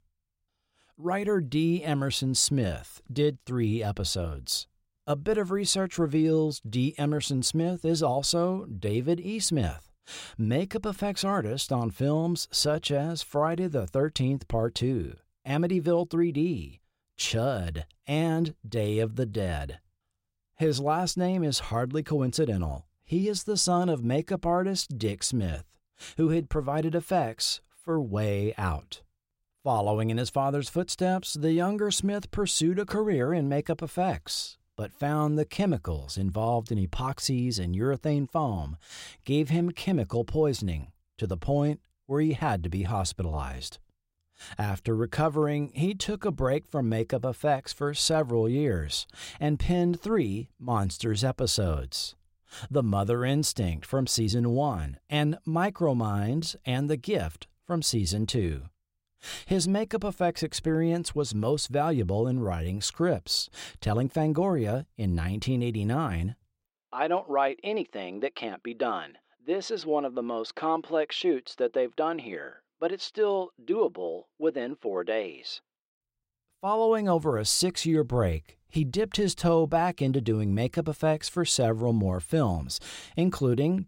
Writer d Emerson Smith did three episodes. A bit of research reveals D. Emerson Smith is also David E. Smith, makeup effects artist on films such as Friday the 13th Part II, Amityville 3D, Chud, and Day of the Dead. His last name is hardly coincidental. He is the son of makeup artist Dick Smith, who had provided effects for Way Out. Following in his father's footsteps, the younger Smith pursued a career in makeup effects. But found the chemicals involved in epoxies and urethane foam gave him chemical poisoning, to the point where he had to be hospitalized. After recovering, he took a break from makeup effects for several years and penned three Monsters episodes The Mother Instinct from Season 1 and Microminds and the Gift from Season 2. His makeup effects experience was most valuable in writing scripts, telling Fangoria in 1989, I don't write anything that can't be done. This is one of the most complex shoots that they've done here, but it's still doable within four days. Following over a six year break, he dipped his toe back into doing makeup effects for several more films, including